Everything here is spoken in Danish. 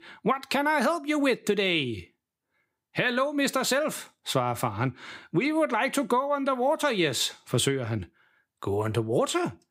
What can I help you with today? Hello, Mister Self, svarer faren. We would like to go under water, yes, forsøger han. Go under water,